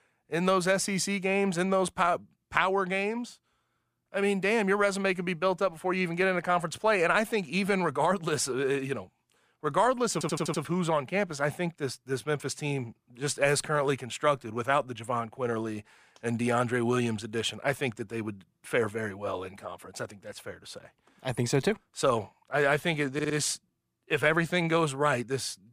in those SEC games, in those pow- power games, I mean, damn, your resume could be built up before you even get into conference play. And I think even regardless, you know. Regardless of who's on campus, I think this this Memphis team, just as currently constructed, without the Javon Quinterly and DeAndre Williams addition, I think that they would fare very well in conference. I think that's fair to say. I think so too. So I, I think this, if everything goes right, this